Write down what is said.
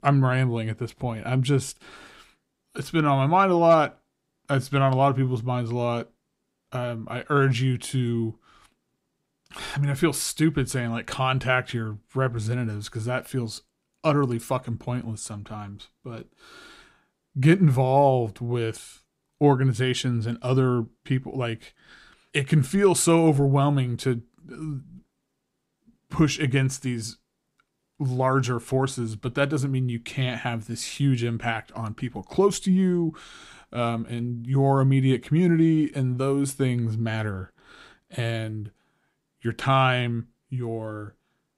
I'm rambling at this point. I'm just it's been on my mind a lot. It's been on a lot of people's minds a lot. Um, I urge you to, I mean, I feel stupid saying like contact your representatives because that feels. Utterly fucking pointless sometimes, but get involved with organizations and other people. Like it can feel so overwhelming to push against these larger forces, but that doesn't mean you can't have this huge impact on people close to you um, and your immediate community, and those things matter. And your time, your